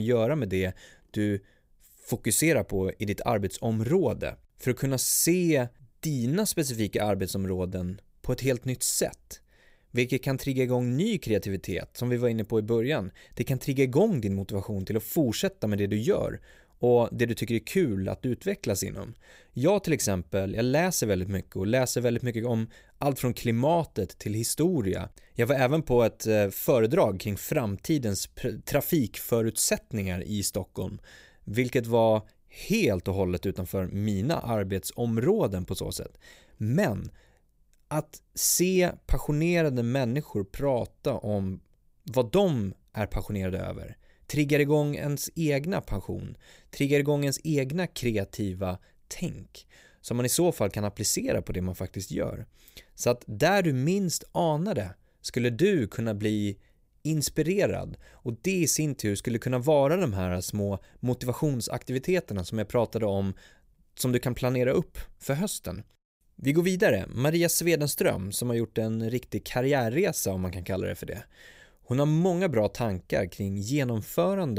göra med det du fokuserar på i ditt arbetsområde, för att kunna se dina specifika arbetsområden på ett helt nytt sätt. Vilket kan trigga igång ny kreativitet, som vi var inne på i början. Det kan trigga igång din motivation till att fortsätta med det du gör och det du tycker är kul att utvecklas inom. Jag till exempel, jag läser väldigt mycket och läser väldigt mycket om allt från klimatet till historia. Jag var även på ett föredrag kring framtidens trafikförutsättningar i Stockholm. Vilket var helt och hållet utanför mina arbetsområden på så sätt. Men att se passionerade människor prata om vad de är passionerade över triggar igång ens egna passion, triggar igång ens egna kreativa tänk som man i så fall kan applicera på det man faktiskt gör. Så att där du minst anar det skulle du kunna bli inspirerad och det i sin tur skulle kunna vara de här små motivationsaktiviteterna som jag pratade om som du kan planera upp för hösten. Vi går vidare, Maria Svedenström som har gjort en riktig karriärresa om man kan kalla det för det. Hon har många bra tankar kring